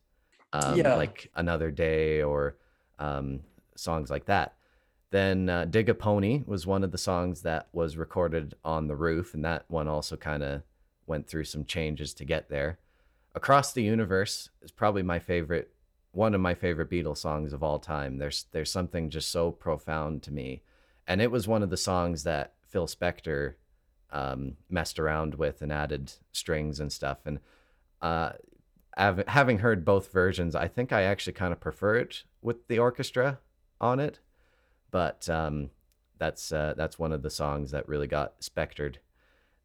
um, yeah. like Another Day or um, songs like that. Then uh, Dig a Pony was one of the songs that was recorded on the roof, and that one also kind of went through some changes to get there. Across the Universe is probably my favorite, one of my favorite Beatles songs of all time. There's, there's something just so profound to me. And it was one of the songs that Phil Spector um, messed around with and added strings and stuff. And uh, av- having heard both versions, I think I actually kind of prefer it with the orchestra on it. But um, that's, uh, that's one of the songs that really got spectered.